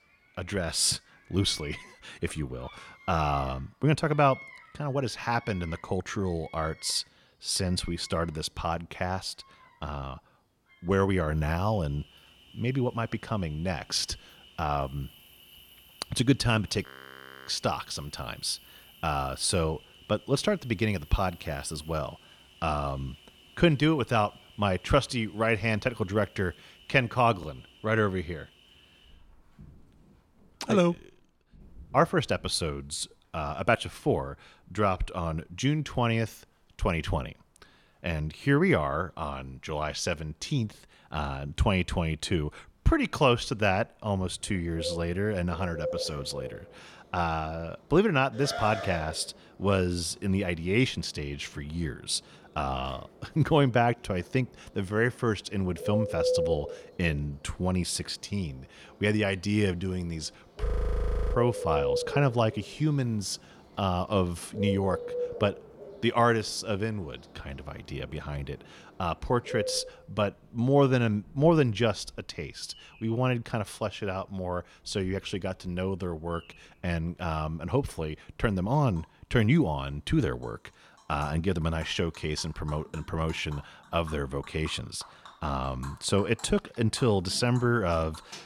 address, loosely, if you will. Um, we're going to talk about kind of what has happened in the cultural arts since we started this podcast, uh, where we are now, and maybe what might be coming next. Um, it's a good time to take stock sometimes. Uh, so but let's start at the beginning of the podcast as well um, couldn't do it without my trusty right-hand technical director ken coglin right over here hello I, our first episodes uh, a batch of four dropped on june 20th 2020 and here we are on july 17th uh, 2022 pretty close to that almost two years later and 100 episodes later uh, believe it or not, this podcast was in the ideation stage for years. Uh, going back to, I think, the very first Inwood Film Festival in 2016, we had the idea of doing these profiles, kind of like a human's uh, of New York, but the artists of inwood kind of idea behind it uh, portraits but more than a more than just a taste we wanted to kind of flesh it out more so you actually got to know their work and um, and hopefully turn them on turn you on to their work uh, and give them a nice showcase and promote and promotion of their vocations um, so it took until december of